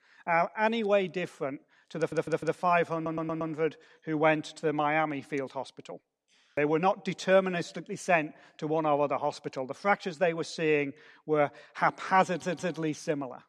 are any way different. To the 500 who went to the Miami Field Hospital, they were not deterministically sent to one or other hospital. The fractures they were seeing were haphazardly similar,